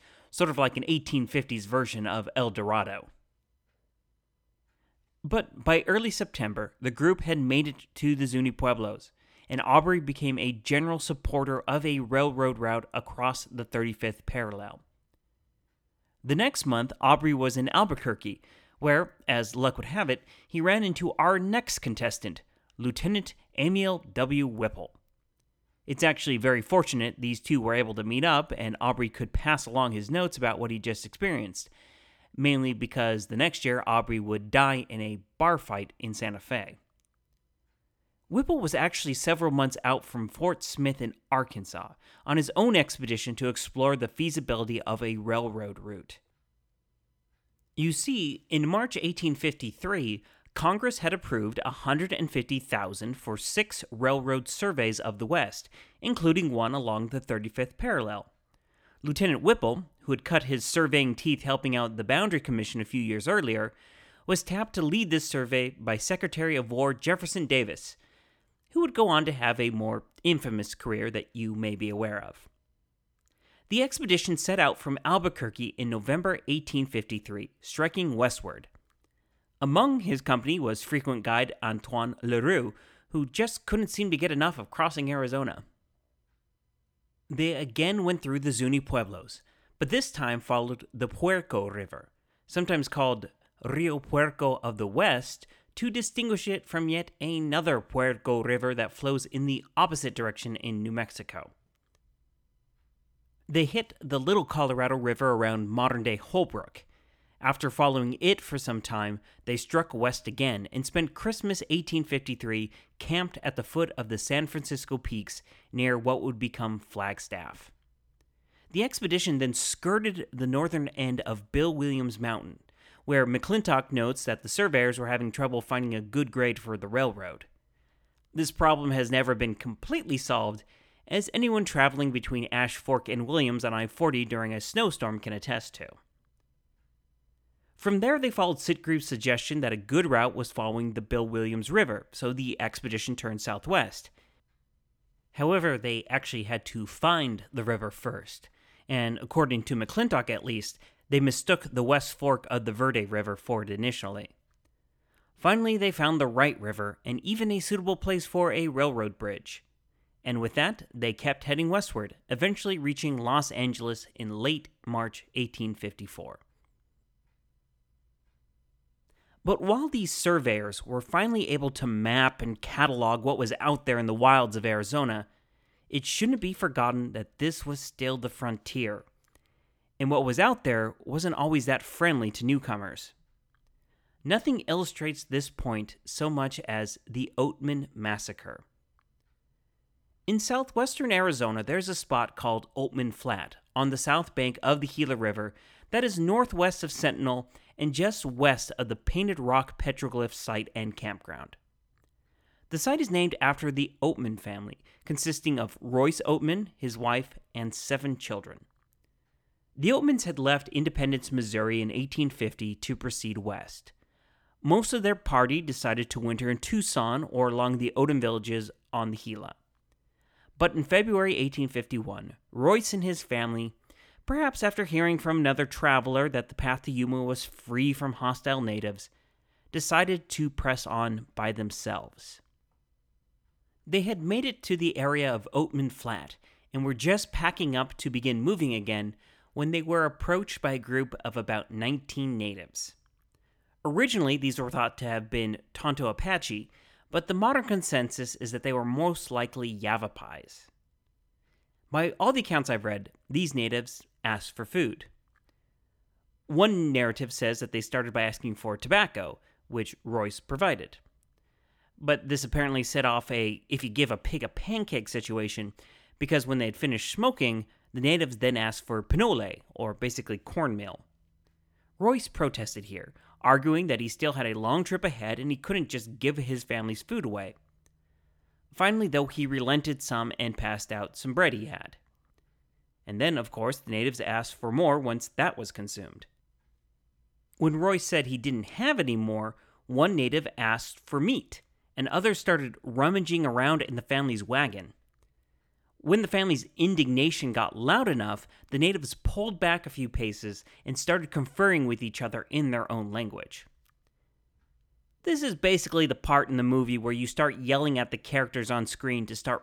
sort of like an 1850s version of El Dorado. But by early September, the group had made it to the Zuni Pueblos, and Aubrey became a general supporter of a railroad route across the 35th parallel. The next month, Aubrey was in Albuquerque, where, as luck would have it, he ran into our next contestant, Lieutenant Emil W. Whipple. It's actually very fortunate these two were able to meet up and Aubrey could pass along his notes about what he just experienced, mainly because the next year Aubrey would die in a bar fight in Santa Fe. Whipple was actually several months out from Fort Smith in Arkansas on his own expedition to explore the feasibility of a railroad route. You see, in March 1853, Congress had approved 150,000 for six railroad surveys of the West, including one along the 35th parallel. Lieutenant Whipple, who had cut his surveying teeth helping out the Boundary Commission a few years earlier, was tapped to lead this survey by Secretary of War Jefferson Davis, who would go on to have a more infamous career that you may be aware of. The expedition set out from Albuquerque in November 1853, striking westward. Among his company was frequent guide Antoine Leroux, who just couldn't seem to get enough of crossing Arizona. They again went through the Zuni Pueblos, but this time followed the Puerco River, sometimes called Rio Puerco of the West to distinguish it from yet another Puerco River that flows in the opposite direction in New Mexico. They hit the Little Colorado River around modern day Holbrook. After following it for some time, they struck west again and spent Christmas 1853 camped at the foot of the San Francisco Peaks near what would become Flagstaff. The expedition then skirted the northern end of Bill Williams Mountain, where McClintock notes that the surveyors were having trouble finding a good grade for the railroad. This problem has never been completely solved, as anyone traveling between Ash Fork and Williams on I 40 during a snowstorm can attest to. From there they followed Sitgreaves suggestion that a good route was following the Bill Williams River so the expedition turned southwest. However they actually had to find the river first and according to McClintock at least they mistook the west fork of the Verde River for it initially. Finally they found the right river and even a suitable place for a railroad bridge and with that they kept heading westward eventually reaching Los Angeles in late March 1854. But while these surveyors were finally able to map and catalog what was out there in the wilds of Arizona, it shouldn't be forgotten that this was still the frontier, and what was out there wasn't always that friendly to newcomers. Nothing illustrates this point so much as the Oatman Massacre. In southwestern Arizona, there's a spot called Oatman Flat on the south bank of the Gila River that is northwest of Sentinel. And just west of the Painted Rock Petroglyph site and campground. The site is named after the Oatman family, consisting of Royce Oatman, his wife, and seven children. The Oatmans had left Independence, Missouri in 1850 to proceed west. Most of their party decided to winter in Tucson or along the Odom villages on the Gila. But in February 1851, Royce and his family. Perhaps after hearing from another traveler that the path to Yuma was free from hostile natives, decided to press on by themselves. They had made it to the area of Oatman Flat and were just packing up to begin moving again when they were approached by a group of about 19 natives. Originally, these were thought to have been Tonto Apache, but the modern consensus is that they were most likely Yavapais. By all the accounts I've read, these natives asked for food. One narrative says that they started by asking for tobacco, which Royce provided. But this apparently set off a if you give a pig a pancake situation, because when they had finished smoking, the natives then asked for pinole, or basically cornmeal. Royce protested here, arguing that he still had a long trip ahead and he couldn't just give his family's food away. Finally though, he relented some and passed out some bread he had. And then, of course, the natives asked for more once that was consumed. When Roy said he didn't have any more, one native asked for meat, and others started rummaging around in the family's wagon. When the family's indignation got loud enough, the natives pulled back a few paces and started conferring with each other in their own language. This is basically the part in the movie where you start yelling at the characters on screen to